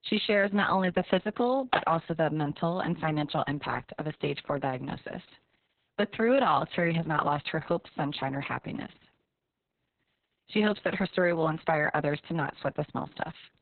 she shares not only the physical but also the mental and financial impact of a stage 4 diagnosis but through it all, Terry has not lost her hope, sunshine, or happiness. She hopes that her story will inspire others to not sweat the small stuff.